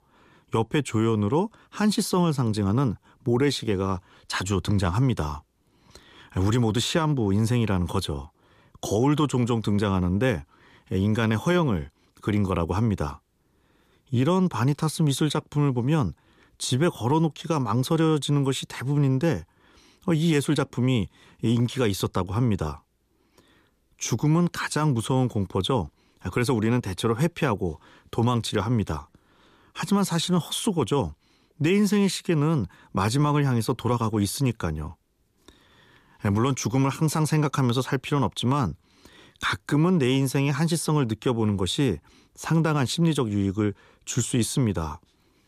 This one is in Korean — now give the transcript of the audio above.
옆에 조연으로 한시성을 상징하는 모래시계가 자주 등장합니다. 우리 모두 시한부 인생이라는 거죠. 거울도 종종 등장하는데, 인간의 허영을 그린 거라고 합니다. 이런 바니타스 미술 작품을 보면, 집에 걸어놓기가 망설여지는 것이 대부분인데, 이 예술작품이 인기가 있었다고 합니다. 죽음은 가장 무서운 공포죠. 그래서 우리는 대체로 회피하고 도망치려 합니다. 하지만 사실은 헛수고죠. 내 인생의 시계는 마지막을 향해서 돌아가고 있으니까요. 물론 죽음을 항상 생각하면서 살 필요는 없지만, 가끔은 내 인생의 한시성을 느껴보는 것이 상당한 심리적 유익을 줄수 있습니다.